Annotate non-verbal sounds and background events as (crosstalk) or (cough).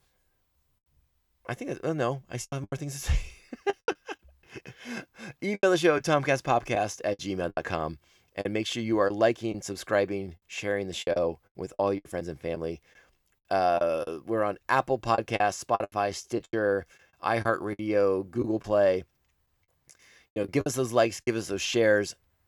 I think, oh no, I still have more things to say. (laughs) Email the show at tomcastpodcast at gmail.com and make sure you are liking, subscribing, sharing the show with all your friends and family. Uh, we're on Apple Podcasts, Spotify, Stitcher, iHeartRadio, Google Play. You know, give us those likes, give us those shares.